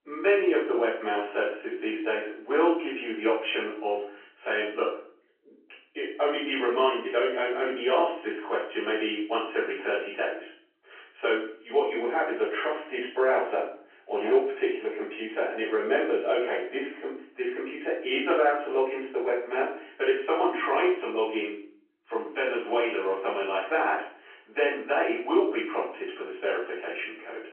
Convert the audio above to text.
Many of the webmail services these days will give you the option of saying, look, only be reminded, only, only be asked this question maybe once every 30 days. So you, what you will have is a trusted browser on yeah. your particular computer and it remembers, okay, this, com- this computer is allowed to log into the webmail, but if someone tries to log in, from Venezuela or somewhere like that then they will be prompted for this verification code